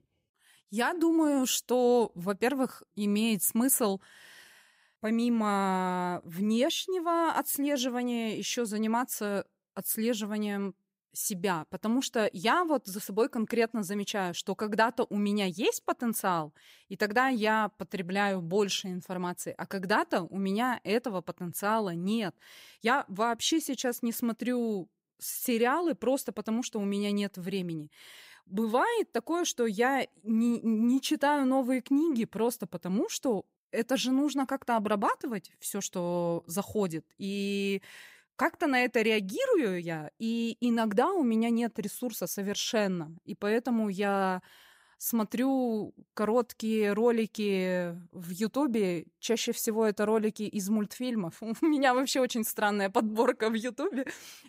Я думаю, что, во-первых, имеет смысл помимо внешнего отслеживания еще заниматься отслеживанием себя, потому что я вот за собой конкретно замечаю, что когда-то у меня есть потенциал, и тогда я потребляю больше информации, а когда-то у меня этого потенциала нет. Я вообще сейчас не смотрю сериалы просто потому что у меня нет времени бывает такое что я не, не читаю новые книги просто потому что это же нужно как-то обрабатывать все что заходит и как-то на это реагирую я и иногда у меня нет ресурса совершенно и поэтому я Смотрю короткие ролики в Ютубе. Чаще всего это ролики из мультфильмов. У меня вообще очень странная подборка в Ютубе.